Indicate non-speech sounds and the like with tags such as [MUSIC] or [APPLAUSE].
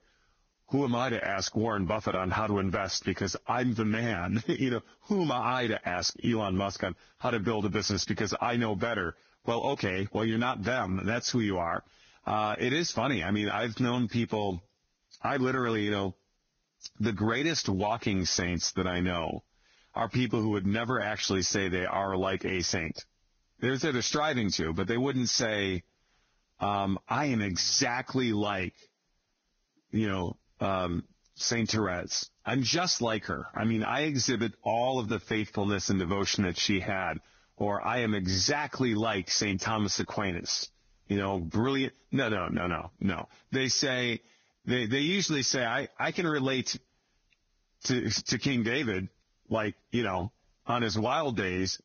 who am I to ask Warren Buffett on how to invest because I'm the man? [LAUGHS] you know, who am I to ask Elon Musk on how to build a business because I know better? Well, okay, well, you're not them. And that's who you are. Uh, it is funny. I mean, I've known people, I literally, you know, the greatest walking saints that I know are people who would never actually say they are like a saint. They would say they're striving to, but they wouldn't say, um, I am exactly like, you know, um St Thérèse I'm just like her I mean I exhibit all of the faithfulness and devotion that she had or I am exactly like St Thomas Aquinas you know brilliant no no no no no they say they they usually say I I can relate to to King David like you know on his wild days